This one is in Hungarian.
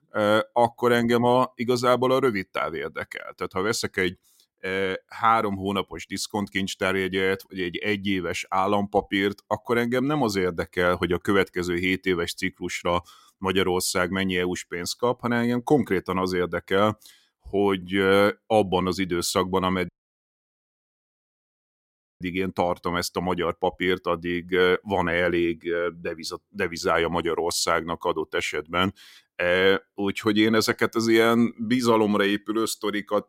akkor engem a igazából a rövid táv érdekel. Tehát ha veszek egy három hónapos diszkontkincstárjegyet, vagy egy egyéves állampapírt, akkor engem nem az érdekel, hogy a következő hét éves ciklusra Magyarország mennyi EU-s pénzt kap, hanem engem konkrétan az érdekel, hogy abban az időszakban, ameddig én tartom ezt a magyar papírt, addig van-e elég deviz, devizája Magyarországnak adott esetben. Úgyhogy én ezeket az ilyen bizalomra épülő sztorikat